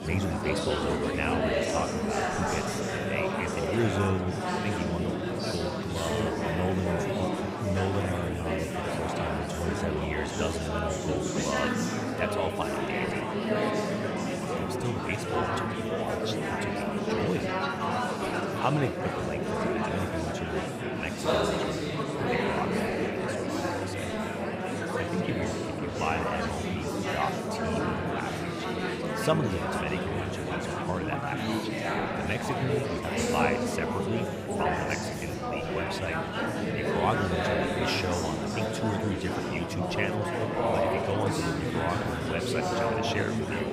Major League Baseball's over now. We're just talking about who gets Anthony Rizzo. I think he won the Gold Glove. Nolan or Ar- Ar- Nolan Arenado for the first time in 27 years doesn't win a Gold Glove. That's all fine and dandy, but there's still baseball to be watched and to be enjoyed. I'm gonna put the link for the Dominican Winter League, the Mexican Winter League, the Nicaraguan, and the Venezuelan. Like I said, I think if you if you buy the MLB.TV package. Some of the Dominican Winter Leagues are part of that package. The Mexican League, you have to buy it separately from the Mexican League website. The Nicaraguan Winter League, they show on, I think, two or three different YouTube channels. But if you go onto the Nicaraguan website, which I'm going to share with you,